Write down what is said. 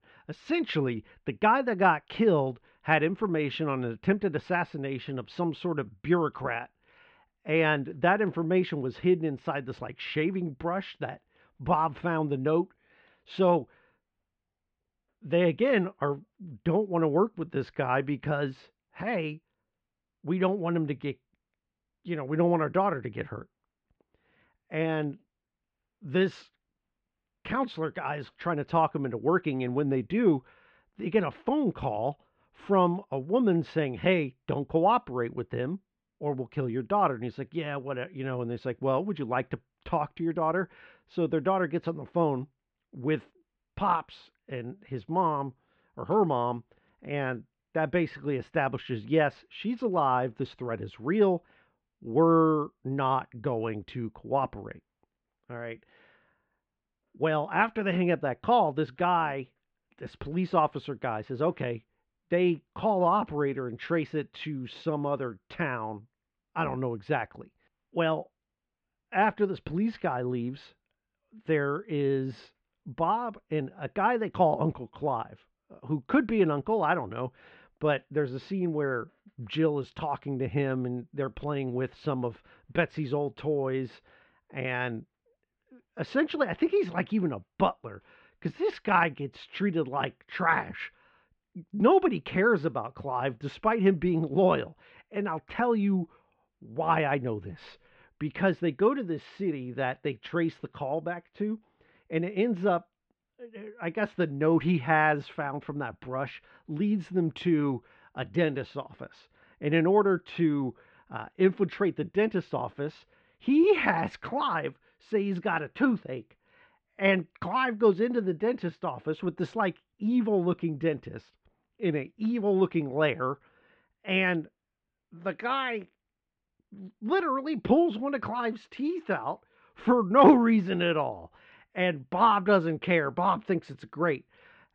Essentially, the guy that got killed had information on an attempted assassination of some sort of bureaucrat and that information was hidden inside this like shaving brush that Bob found the note. So they again are don't want to work with this guy because hey, we don't want him to get, you know, we don't want our daughter to get hurt. And this counselor guy is trying to talk him into working. And when they do, they get a phone call from a woman saying, "Hey, don't cooperate with him or we'll kill your daughter." And he's like, "Yeah, what you know?" And they're like, "Well, would you like to talk to your daughter?" So their daughter gets on the phone with. Pops and his mom or her mom, and that basically establishes yes, she's alive. This threat is real. We're not going to cooperate. All right. Well, after they hang up that call, this guy, this police officer guy says, okay, they call the operator and trace it to some other town. I don't know exactly. Well, after this police guy leaves, there is. Bob and a guy they call Uncle Clive, who could be an uncle, I don't know. But there's a scene where Jill is talking to him and they're playing with some of Betsy's old toys. And essentially, I think he's like even a butler because this guy gets treated like trash. Nobody cares about Clive despite him being loyal. And I'll tell you why I know this because they go to this city that they trace the call back to. And it ends up, I guess the note he has found from that brush leads them to a dentist's office. And in order to uh, infiltrate the dentist's office, he has Clive say he's got a toothache. And Clive goes into the dentist's office with this like evil looking dentist in an evil looking lair. And the guy literally pulls one of Clive's teeth out for no reason at all. And Bob doesn't care. Bob thinks it's great.